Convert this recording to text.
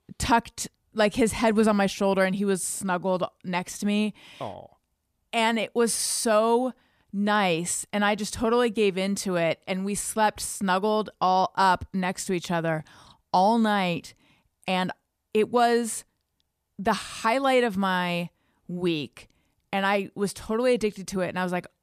tucked like his head was on my shoulder, and he was snuggled next to me, oh. and it was so nice and i just totally gave into it and we slept snuggled all up next to each other all night and it was the highlight of my week and i was totally addicted to it and i was like